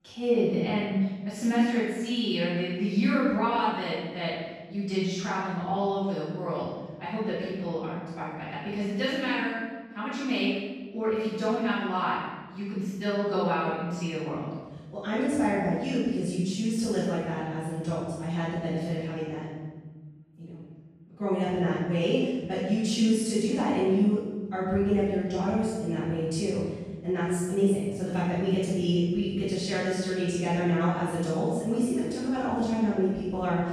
kid and a semester at sea or the, the year abroad that, that you did just traveling all over the world, I hope that people are inspired by that because it doesn't matter how much you make or if you don't have a lot, you can still go out and see the world. Well, I'm inspired by you because you choose to live like that as an adult. I had the benefit of having that, you know. Growing up in that way, but you choose to do that and you are bringing up your daughters in that way too. And that's amazing. So the fact that we get to be, we get to share this journey together now as adults. And we see that we talk about it all the time how many people are